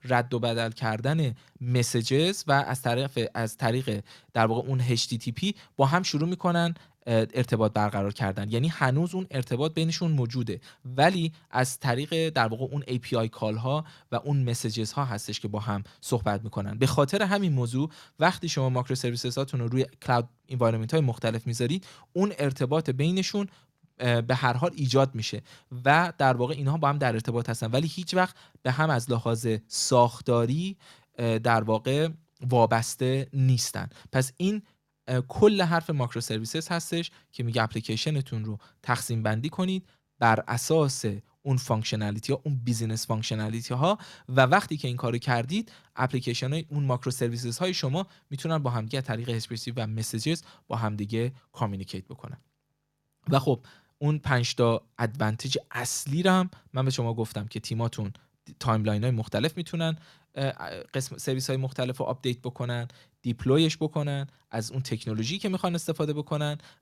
رد و بدل کردن مسیجز و از طریق از طریق در واقع اون HTTP با هم شروع میکنن ارتباط برقرار کردن یعنی هنوز اون ارتباط بینشون موجوده ولی از طریق در واقع اون API آی کال ها و اون مسیجز ها هستش که با هم صحبت میکنن به خاطر همین موضوع وقتی شما ماکرو سرویس هاتون رو روی کلاود انوایرمنت های مختلف میذارید اون ارتباط بینشون به هر حال ایجاد میشه و در واقع اینها با هم در ارتباط هستن ولی هیچ وقت به هم از لحاظ ساختاری در واقع وابسته نیستن پس این کل حرف ماکرو هستش که میگه اپلیکیشنتون رو تقسیم بندی کنید بر اساس اون فانکشنالیتی یا اون بیزینس فانکشنالیتی ها و وقتی که این کارو کردید اپلیکیشن های اون ماکرو های شما میتونن با همدیگه از طریق اسپریسی و مسیجز با همدیگه کامیکیت بکنن و خب اون پنجتا تا اصلی اصلی را من به شما گفتم که تیماتون تایملاین های مختلف میتونن قسم سرویس های مختلف رو آپدیت بکنن دیپلویش بکنن از اون تکنولوژی که میخوان استفاده بکنن